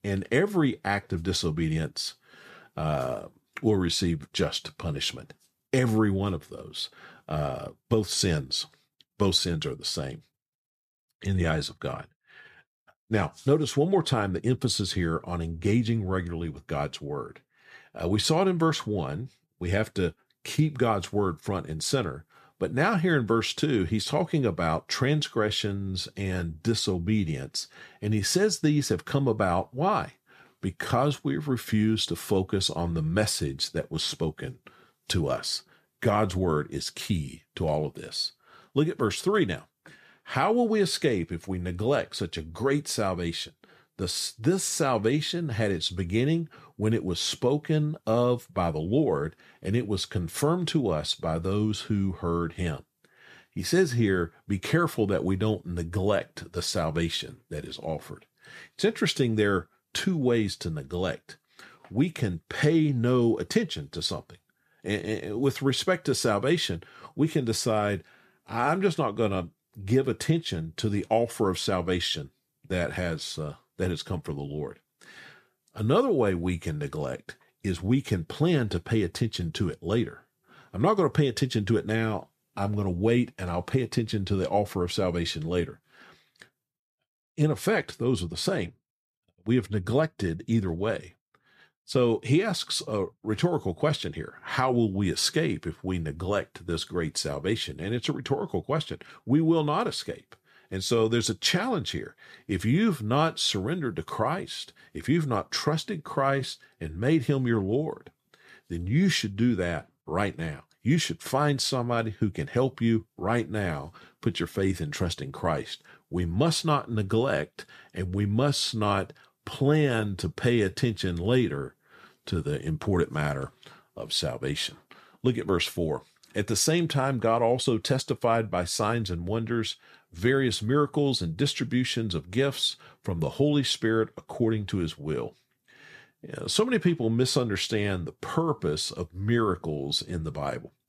and every act of disobedience uh, will receive just punishment. Every one of those. Uh, both sins. Both sins are the same in the eyes of God. Now, notice one more time the emphasis here on engaging regularly with God's word. Uh, we saw it in verse one. We have to keep God's word front and center. But now, here in verse two, he's talking about transgressions and disobedience. And he says these have come about why? Because we've refused to focus on the message that was spoken to us. God's word is key to all of this. Look at verse three now. How will we escape if we neglect such a great salvation? This, this salvation had its beginning when it was spoken of by the lord and it was confirmed to us by those who heard him he says here be careful that we don't neglect the salvation that is offered it's interesting there are two ways to neglect we can pay no attention to something and with respect to salvation we can decide i'm just not going to give attention to the offer of salvation that has uh, has come for the Lord. Another way we can neglect is we can plan to pay attention to it later. I'm not going to pay attention to it now. I'm going to wait and I'll pay attention to the offer of salvation later. In effect, those are the same. We have neglected either way. So he asks a rhetorical question here How will we escape if we neglect this great salvation? And it's a rhetorical question. We will not escape and so there's a challenge here if you've not surrendered to christ if you've not trusted christ and made him your lord then you should do that right now you should find somebody who can help you right now put your faith and trust in christ. we must not neglect and we must not plan to pay attention later to the important matter of salvation look at verse four. At the same time, God also testified by signs and wonders, various miracles and distributions of gifts from the Holy Spirit according to his will. You know, so many people misunderstand the purpose of miracles in the Bible.